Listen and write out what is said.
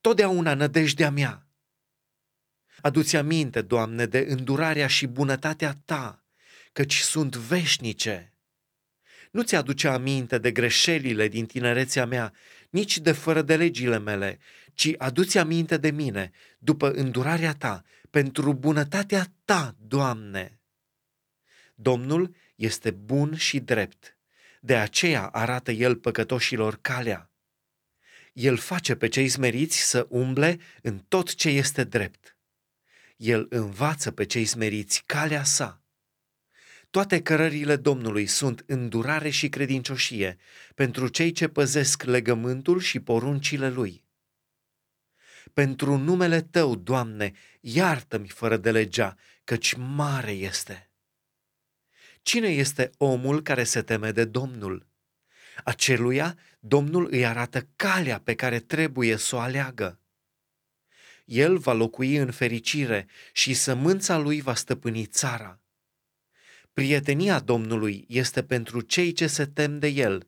totdeauna nădejdea mea. Aduți aminte, Doamne, de îndurarea și bunătatea ta, căci sunt veșnice. Nu-ți aduce aminte de greșelile din tinerețea mea, nici de fără de legile mele, ci aduți aminte de mine, după îndurarea ta, pentru bunătatea ta, Doamne. Domnul este bun și drept, de aceea arată el păcătoșilor calea. El face pe cei smeriți să umble în tot ce este drept. El învață pe cei smeriți calea sa. Toate cărările Domnului sunt îndurare și credincioșie pentru cei ce păzesc legământul și poruncile lui. Pentru numele tău, Doamne, iartă-mi fără de legea, căci mare este. Cine este omul care se teme de Domnul? Aceluia, Domnul îi arată calea pe care trebuie să o aleagă. El va locui în fericire și sămânța lui va stăpâni țara. Prietenia domnului este pentru cei ce se tem de el